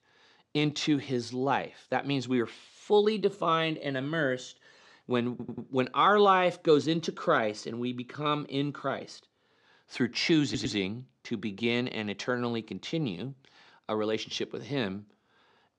into his life. That means we are fully defined and immersed. When, when our life goes into Christ and we become in Christ through choosing to begin and eternally continue a relationship with him,